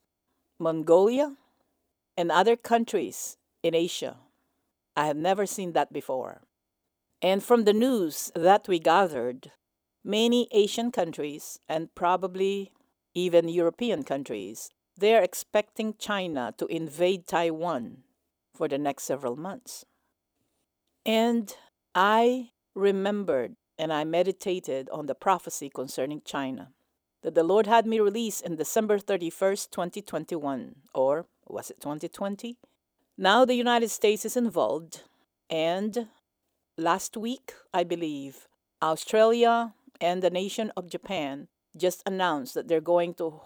Mongolia, and other countries in Asia. I have never seen that before. And from the news that we gathered many asian countries and probably even european countries they are expecting china to invade taiwan for the next several months and i remembered and i meditated on the prophecy concerning china that the lord had me release in december 31st 2021 or was it 2020 now the united states is involved and last week i believe australia and the nation of Japan just announced that they're going to